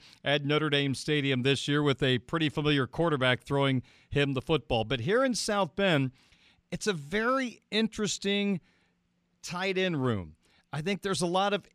at Notre Dame Stadium this year with a pretty familiar quarterback throwing him the football. But here in South Bend, it's a very interesting tight end room. I think there's a lot of